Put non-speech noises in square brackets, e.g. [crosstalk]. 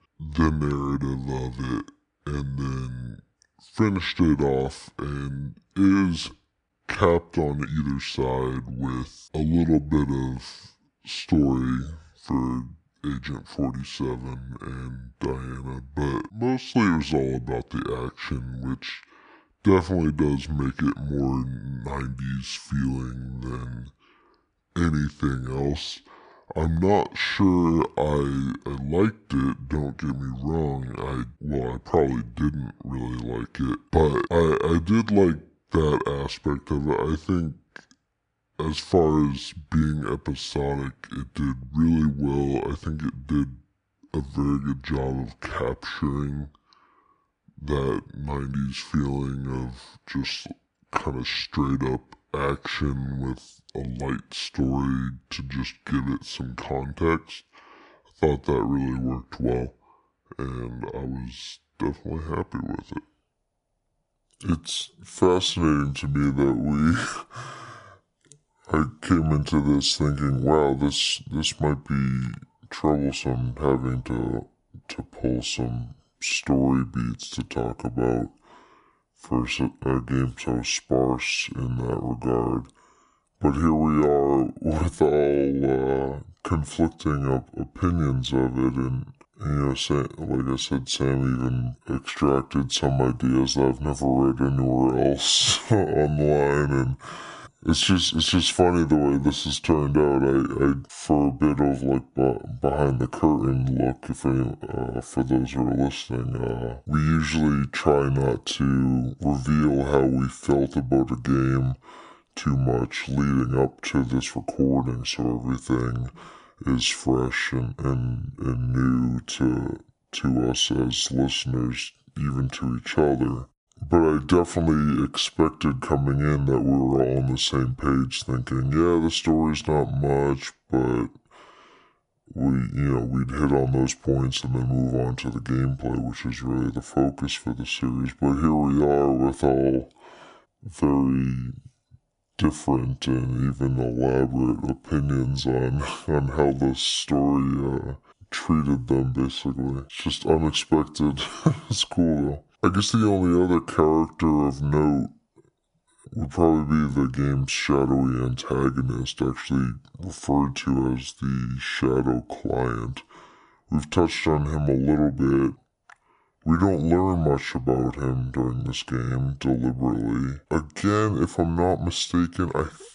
the narrative of it and then finished it off and it is capped on either side with a little bit of story for agent 47 and diana but mostly it was all about the action which definitely does make it more 90s feeling than Anything else? I'm not sure I, I liked it. Don't get me wrong. I, well, I probably didn't really like it, but I, I did like that aspect of it. I think, as far as being episodic, it did really well. I think it did a very good job of capturing that 90s feeling of just kind of straight up action with a light story to just give it some context. I thought that really worked well, and I was definitely happy with it. It's fascinating to me that we. [laughs] I came into this thinking, "Wow, this this might be troublesome having to, to pull some story beats to talk about for a game so sparse in that regard." But here we are with all uh, conflicting opinions of it, and you know, Sam, like I said, Sam even extracted some ideas that I've never read anywhere else online, and it's just it's just funny the way this has turned out. I, I for a bit of like behind the curtain look, if any uh, for those who are listening, uh, we usually try not to reveal how we felt about a game too much leading up to this recording so everything is fresh and, and and new to to us as listeners even to each other but i definitely expected coming in that we were all on the same page thinking yeah the story's not much but we you know we'd hit on those points and then move on to the gameplay which is really the focus for the series but here we are with all very different and even elaborate opinions on on how the story uh treated them basically it's just unexpected [laughs] it's cool though i guess the only other character of note would probably be the game's shadowy antagonist, actually referred to as the Shadow Client. We've touched on him a little bit. We don't learn much about him during this game deliberately. Again, if I'm not mistaken, I